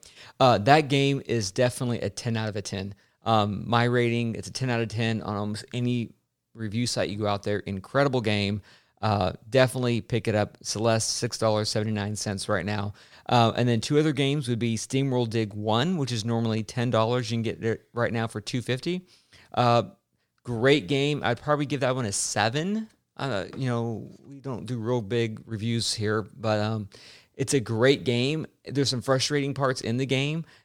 uh, that game is definitely a 10 out of a 10. Um, my rating, it's a 10 out of 10 on almost any review site you go out there. Incredible game. Uh, definitely pick it up. Celeste, $6.79 right now. Uh, and then two other games would be Steamroll Dig 1, which is normally $10. You can get it right now for two fifty. dollars uh, Great game. I'd probably give that one a seven. Uh, you know, we don't do real big reviews here, but um, it's a great game. There's some frustrating parts in the game.